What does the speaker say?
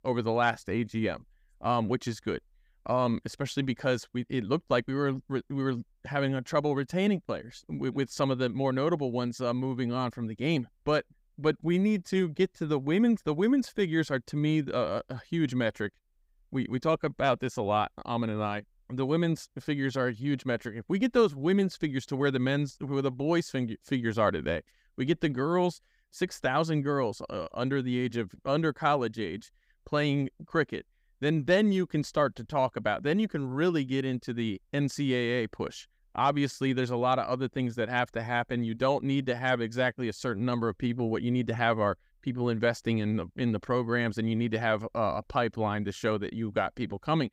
over the last agm um, which is good um, especially because we it looked like we were we were having a trouble retaining players with, with some of the more notable ones uh, moving on from the game but but we need to get to the women's the women's figures are to me uh, a huge metric we we talk about this a lot amin and i the women's figures are a huge metric. If we get those women's figures to where the men's, where the boys' figures are today, we get the girls, six thousand girls uh, under the age of under college age playing cricket. Then, then you can start to talk about. Then you can really get into the NCAA push. Obviously, there's a lot of other things that have to happen. You don't need to have exactly a certain number of people. What you need to have are people investing in the in the programs, and you need to have a, a pipeline to show that you've got people coming.